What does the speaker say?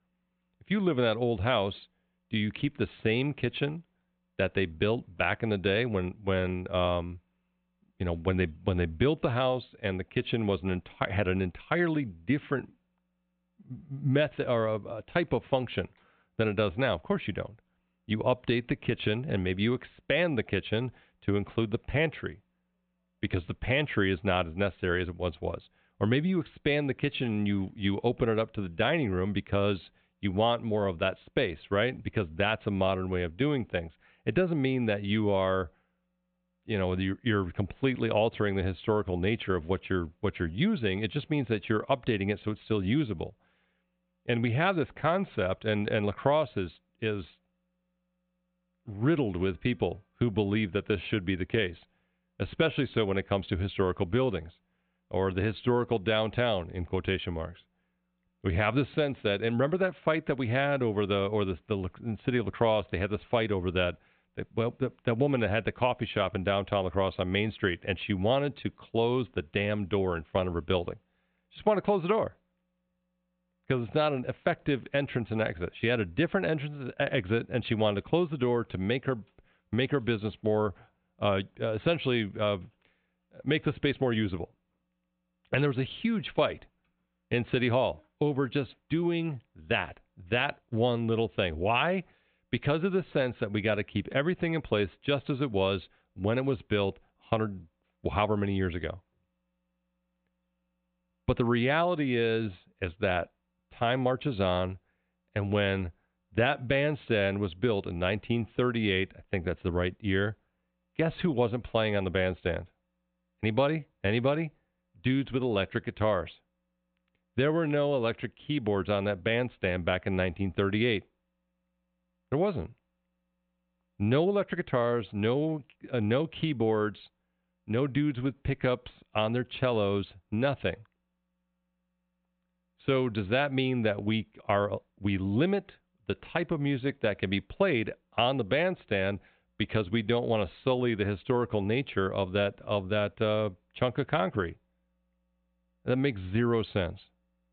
If you live in that old house, do you keep the same kitchen that they built back in the day when, when, um, you know, when they when they built the house and the kitchen was an enti- had an entirely different method or a, a type of function than it does now? Of course, you don't. You update the kitchen and maybe you expand the kitchen to include the pantry because the pantry is not as necessary as it once was or maybe you expand the kitchen and you you open it up to the dining room because you want more of that space right because that's a modern way of doing things it doesn't mean that you are you know you're completely altering the historical nature of what you're what you're using it just means that you're updating it so it's still usable and we have this concept and and Lacrosse is is riddled with people who believe that this should be the case Especially so when it comes to historical buildings, or the historical downtown in quotation marks. We have this sense that, and remember that fight that we had over the or the, the in city of La Crosse, They had this fight over that. that well, that, that woman that had the coffee shop in downtown La Crosse on Main Street, and she wanted to close the damn door in front of her building. She just wanted to close the door because it's not an effective entrance and exit. She had a different entrance and exit, and she wanted to close the door to make her make her business more. Uh, uh, essentially, uh, make the space more usable. And there was a huge fight in City Hall over just doing that, that one little thing. Why? Because of the sense that we got to keep everything in place just as it was when it was built, hundred however many years ago. But the reality is, is that time marches on. And when that bandstand was built in 1938, I think that's the right year. Guess who wasn't playing on the bandstand? Anybody? Anybody? Dudes with electric guitars. There were no electric keyboards on that bandstand back in 1938. There wasn't. No electric guitars, no uh, no keyboards, no dudes with pickups on their cellos, nothing. So does that mean that we are we limit the type of music that can be played on the bandstand? Because we don't want to sully the historical nature of that of that uh, chunk of concrete, that makes zero sense,